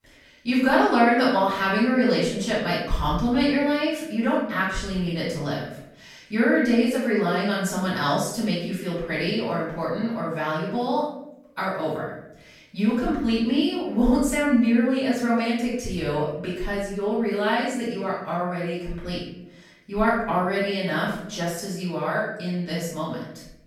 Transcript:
You've got to learn that while having a relationship might complement your life, you don't actually need it to live. Your days of relying on someone else to make you feel pretty or important or valuable are over. You complete me won't sound nearly as romantic to you because you'll realize that you are already complete. You are already enough just as you are in this moment.